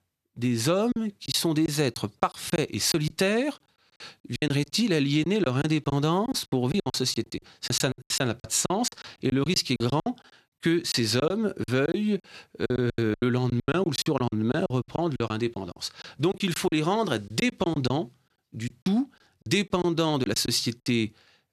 des hommes qui sont des êtres parfaits et solitaires viendraient-ils aliéner leur indépendance pour vivre en société ça, ça, ça n'a pas de sens et le risque est grand que ces hommes veuillent, euh, le lendemain ou le surlendemain, reprendre leur indépendance. Donc il faut les rendre dépendants du tout, dépendants de la société